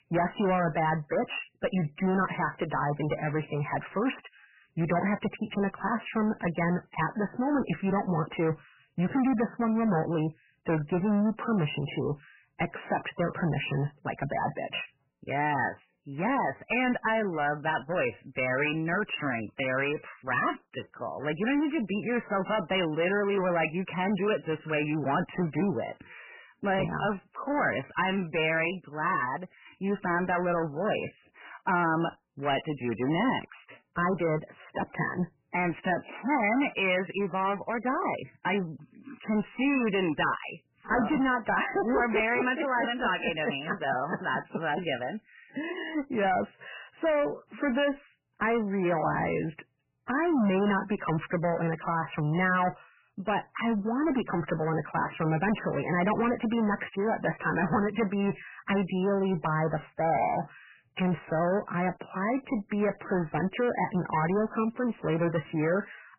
Yes, you are a bad bitch, but you do not have to dive into everything head first. You don't have to teach in a classroom again at this moment if you don't want to. You can do this one remotely. They're giving you permission to accept their permission like a bad bitch. Yes, yes. And I love that voice. Very nurturing, very practical. Like, you don't need to beat yourself up. They literally were like, you can do it this way you want to do it. Like, yes. of course. I'm very glad you found that little voice. Um, what did you do next? I did step 10. And step 10 is evolve or die. I can see you didn't die. So. I did not die. you are very much alive and talking to me. So that's a given. Yes. So for this, I realized I may not be comfortable in a classroom now, but I want to be comfortable in a classroom eventually. And I don't want it to be next year at this time. I want it to be ideally by the fall. And so I applied to be a presenter at an audio conference later this year,